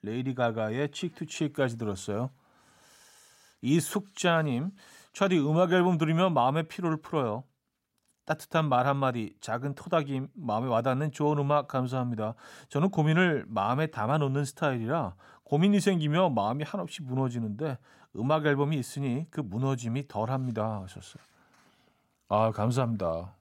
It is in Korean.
레이디 가가의 칙투칙까지 들었어요 이 숙자님, 차디 음악 앨범 들으면 마음의 피로를 풀어요. 따뜻한 말한 마디, 작은 토닥임 마음에 와닿는 좋은 음악 감사합니다. 저는 고민을 마음에 담아놓는 스타일이라 고민이 생기며 마음이 한없이 무너지는데 음악 앨범이 있으니 그 무너짐이 덜합니다. 하셨어요. 아 감사합니다.